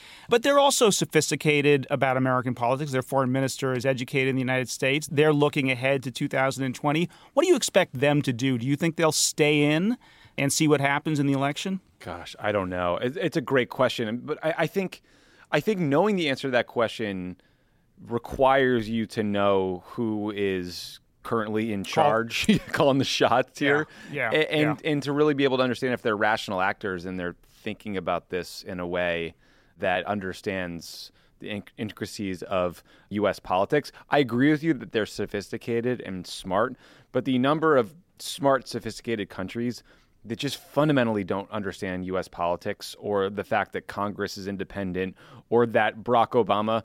but they're also sophisticated about American politics their foreign minister is educated in the United States they're looking ahead to 2020. what do you expect them to do do you think they'll stay in and see what happens in the election Gosh I don't know it's a great question but I, I think I think knowing the answer to that question requires you to know who is currently in charge calling the shots here yeah, yeah, and, yeah. and and to really be able to understand if they're rational actors and they're thinking about this in a way that understands the intricacies of US politics i agree with you that they're sophisticated and smart but the number of smart sophisticated countries that just fundamentally don't understand US politics or the fact that Congress is independent or that Barack Obama